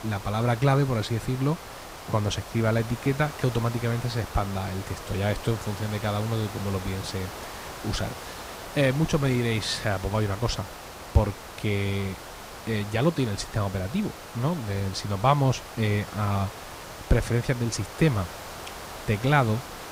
la palabra clave, por así decirlo, cuando se escriba la etiqueta que automáticamente se expanda el texto. Ya esto en función de cada uno de cómo lo piense usar. Eh, muchos me diréis, ah, pues vaya una cosa, porque eh, ya lo tiene el sistema operativo. ¿no? De, si nos vamos eh, a preferencias del sistema teclado,